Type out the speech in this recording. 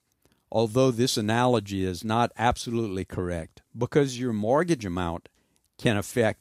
Although this analogy is not absolutely correct, because your mortgage amount can